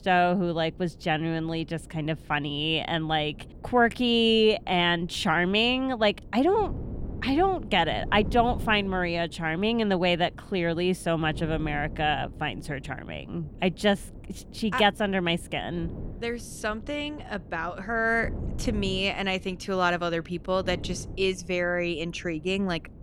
who like was genuinely just kind of funny and like quirky and charming like I don't I don't get it I don't find Maria charming in the way that clearly so much of America finds her charming I just she gets I, under my skin There's something about her to me and I think to a lot of other people that just is very intriguing like